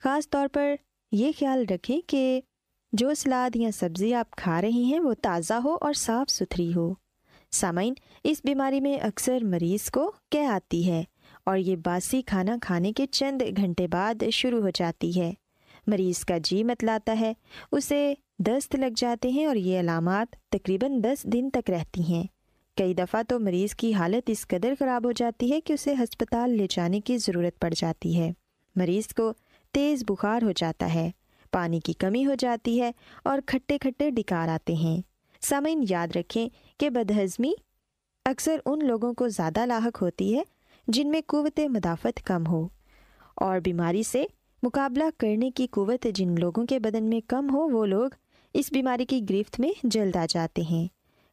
خاص طور پر یہ خیال رکھیں کہ جو سلاد یا سبزی آپ کھا رہی ہیں وہ تازہ ہو اور صاف ستھری ہو سامعین اس بیماری میں اکثر مریض کو کہہ آتی ہے اور یہ باسی کھانا کھانے کے چند گھنٹے بعد شروع ہو جاتی ہے مریض کا جی مت ہے اسے دست لگ جاتے ہیں اور یہ علامات تقریباً دس دن تک رہتی ہیں کئی دفعہ تو مریض کی حالت اس قدر خراب ہو جاتی ہے کہ اسے ہسپتال لے جانے کی ضرورت پڑ جاتی ہے مریض کو تیز بخار ہو جاتا ہے پانی کی کمی ہو جاتی ہے اور کھٹے کھٹے ڈکار آتے ہیں سامعین یاد رکھیں کہ بدہضمی اکثر ان لوگوں کو زیادہ لاحق ہوتی ہے جن میں قوت مدافعت کم ہو اور بیماری سے مقابلہ کرنے کی قوت جن لوگوں کے بدن میں کم ہو وہ لوگ اس بیماری کی گرفت میں جلد آ جاتے ہیں